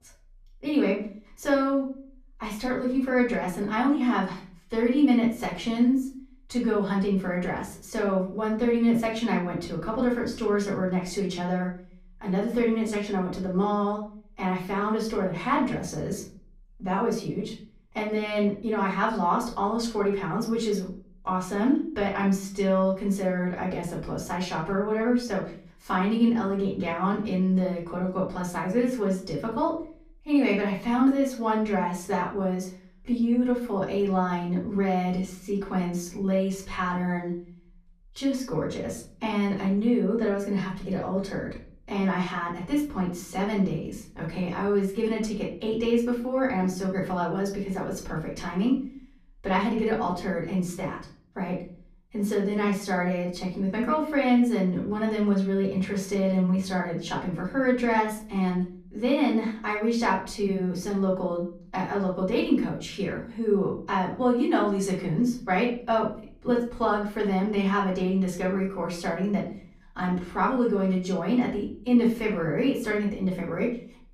Anyway, so I start looking for a dress and I only have 30 minute sections to go hunting for a dress. So, one 30 minute section, I went to a couple different stores that were next to each other. Another 30 minute section, I went to the mall and I found a store that had dresses. That was huge. And then, you know, I have lost almost 40 pounds, which is awesome, but I'm still considered, I guess, a plus size shopper or whatever. So, finding an elegant gown in the quote unquote plus sizes was difficult. Anyway, but I found this one dress that was. Beautiful A line red sequenced lace pattern, just gorgeous. And I knew that I was going to have to get it altered. And I had, at this point, seven days. Okay. I was given a ticket eight days before, and I'm so grateful I was because that was perfect timing. But I had to get it altered and stat, right? And so then I started checking with my girlfriends, and one of them was really interested, and we started shopping for her address. And then I reached out to some local a local dating coach here who uh, well you know lisa coons right oh let's plug for them they have a dating discovery course starting that i'm probably going to join at the end of february it's starting at the end of february